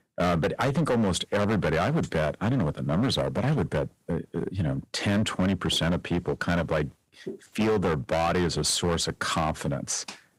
uh, but i think almost everybody i would bet I don't know what the numbers are but i would bet uh, you know 10 20 percent of people kind of like feel their body as a source of confidence